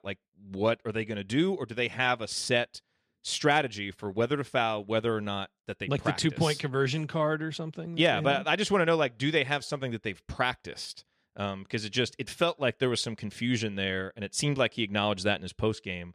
like what are they going to do, or do they have a set strategy for whether to foul, whether or not that they like practice? the two point conversion card or something? Yeah, but have? I just want to know like do they have something that they've practiced because um, it just it felt like there was some confusion there, and it seemed like he acknowledged that in his postgame.